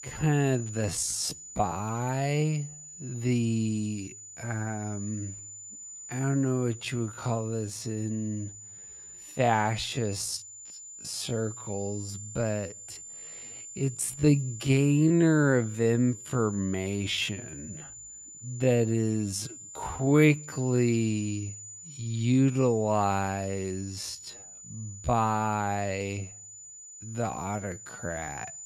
kind of the spy, the, um, I don't know what you would call this in fascist circles, but it's the gainer of information that is quickly utilized by the autocrat